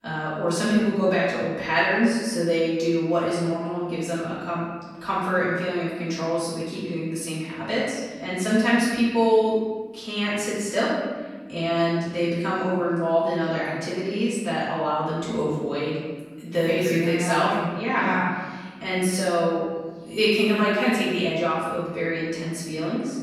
Uh, or some people go back to old patterns. So they do what is normal and gives them a com- comfort and feeling of control. So they keep doing the same habits. And sometimes people can't sit still and they become over involved in other activities that allow them to avoid. The Facing grief the itself, yeah. yeah, and so it can like kind of take the edge off of very intense feelings.